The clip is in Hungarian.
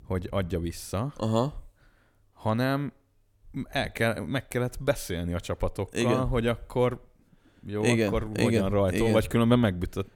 hogy adja vissza, Aha. hanem el kell, meg kellett beszélni a csapatokkal, Igen. hogy akkor jó, Igen, akkor ugyan hogyan rajta? vagy különben megbütött,